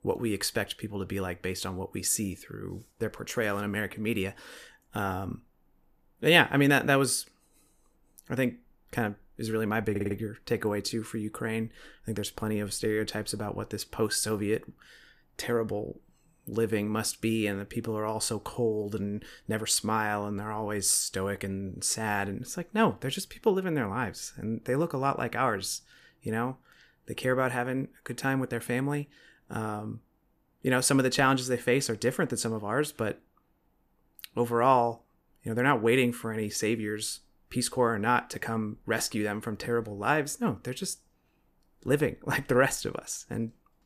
what we expect people to be like based on what we see through their portrayal in american media um but yeah i mean that that was i think kind of is really my bigger takeaway too for ukraine i think there's plenty of stereotypes about what this post-soviet terrible living must be and that people are all so cold and never smile and they're always stoic and sad and it's like no they're just people living their lives and they look a lot like ours you know they care about having a good time with their family um, you know some of the challenges they face are different than some of ours but overall you know they're not waiting for any saviors Peace Corps or not to come rescue them from terrible lives. No, they're just living like the rest of us. And